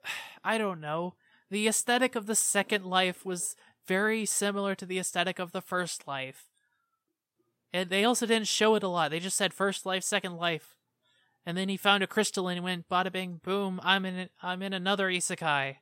i don't know the aesthetic of the second life was very similar to the aesthetic of the first life, and they also didn't show it a lot. They just said first life, second life, and then he found a crystal and he went bada bang boom! I'm in, I'm in another isekai.